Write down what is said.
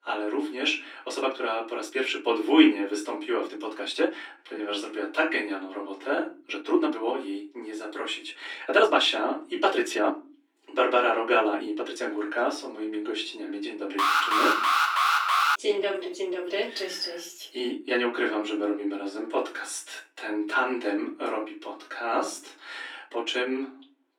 ale również osoba, która po raz pierwszy podwójnie wystąpiła w tym podcaście, ponieważ zrobiła tak genialną robotę, że trudno było jej nie zaprosić. A teraz Basia i Patrycja. Barbara Rogala i Patrycja Górka są moimi gościniami. Dzień dobry, dziewczyny. Dzień dobry, dzień dobry. Cześć, cześć. I ja nie ukrywam, że my robimy razem podcast. Ten tandem robi podcast, po czym